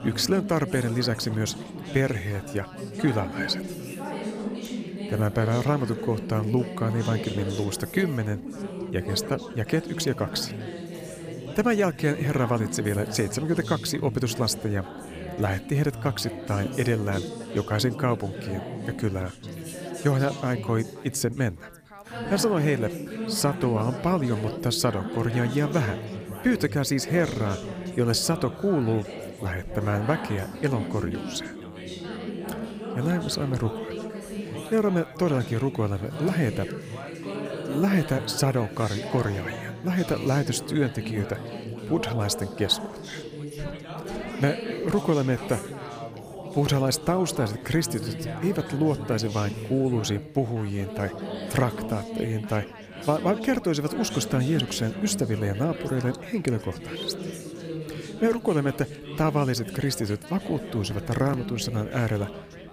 yksilön tarpeiden lisäksi myös perheet ja kyläläiset. Tämän päivän raamatun kohtaan Luukkaan evankeliumin luusta 10 ja kestä jakeet 1 ja 2. Tämän jälkeen Herra valitsi vielä 72 opetuslasta ja lähetti heidät kaksittain edellään jokaisen kaupunkiin ja kylään, johon hän aikoi itse mennä. Hän sanoi heille, Satoa on paljon, mutta sadonkorjaajia vähän. Pyytäkää siis Herraa, jolle sato kuuluu, lähettämään väkeä elonkorjuuseen. Ja näin me saamme rukoilla. Herra, me todellakin rukoilemme lähetä lähetä sadonkorjaajia, kar- lähetä lähetystyöntekijöitä buddhalaisten keskuuteen. Me rukoilemme, että taustaiset kristityt eivät luottaisi vain kuuluisiin puhujiin tai traktaatteihin tai vaan, kertoisivat uskostaan Jeesukseen ystäville ja naapureille henkilökohtaisesti. Me rukoilemme, että tavalliset kristityt vakuuttuisivat raamatun sanan äärellä